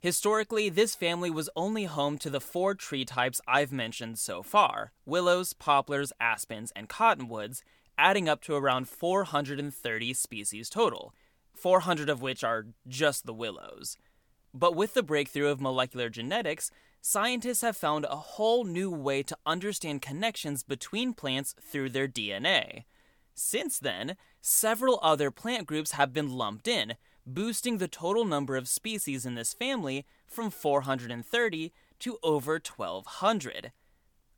Historically, this family was only home to the four tree types I've mentioned so far willows, poplars, aspens, and cottonwoods. Adding up to around 430 species total, 400 of which are just the willows. But with the breakthrough of molecular genetics, scientists have found a whole new way to understand connections between plants through their DNA. Since then, several other plant groups have been lumped in, boosting the total number of species in this family from 430 to over 1200.